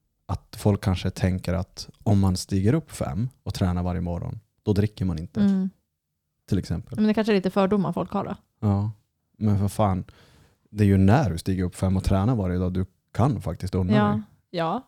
Att Folk kanske tänker att om man stiger upp fem och tränar varje morgon, då dricker man inte. Mm. Till exempel. Men Det kanske är lite fördomar folk har. Då. Ja, men för fan. Det är ju när du stiger upp fem och tränar varje dag du kan faktiskt unna ja mig. Ja,